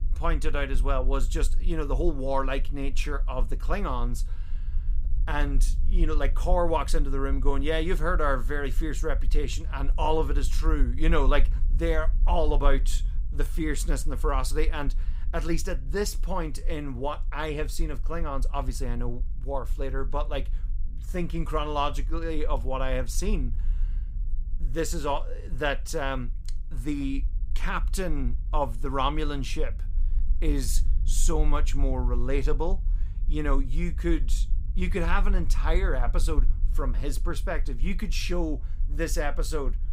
pointed out as well was just you know the whole warlike nature of the Klingons. And, you know, like Kor walks into the room going, Yeah, you've heard our very fierce reputation, and all of it is true. You know, like they're all about the fierceness and the ferocity. And at least at this point in what I have seen of Klingons, obviously I know Warf later, but like thinking chronologically of what I have seen, this is all that um, the captain of the Romulan ship is so much more relatable. You know, you could. You could have an entire episode from his perspective. You could show this episode